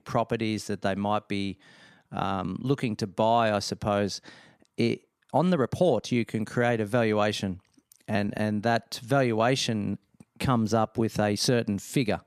properties that they might be um, looking to buy, I suppose it on the report you can create a valuation. And, and that valuation comes up with a certain figure.